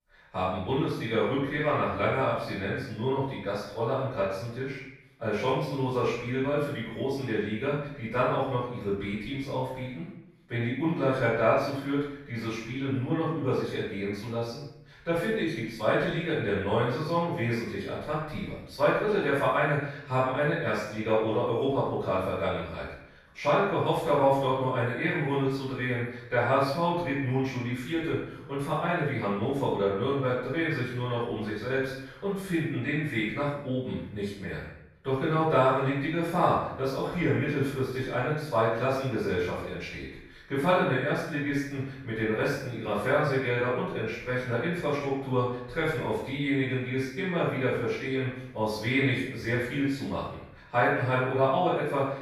Haben Bundesliga-Rückkehrer nach langer Abstinenz nur noch die Gastrolle am Katzentisch? Als chancenloser Spielball für die Großen der Liga, die dann auch noch ihre B-Teams aufbieten? wenn die Ungleichheit dazu führt, diese Spiele nur noch über sich ergehen zu lassen? Da finde ich die zweite Liga in der neuen Saison wesentlich attraktiver. Zwei Drittel der Vereine haben eine Erstliga- oder Europapokalvergangenheit. Schalke hofft darauf, dort nur eine Ehrenrunde zu drehen, der HSV dreht nun schon die vierte, und Vereine wie Hannover oder Nürnberg drehen sich nur noch um sich selbst und finden den Weg nach oben nicht mehr. Doch genau darin liegt die Gefahr, dass auch hier mittelfristig eine Zweiklassengesellschaft entsteht. Gefallene Erstligisten mit den Resten ihrer Fernsehgelder und entsprechender Infrastruktur treffen auf diejenigen, die es immer wieder verstehen, aus wenig sehr viel zu machen. Heidenheim oder Aue etwa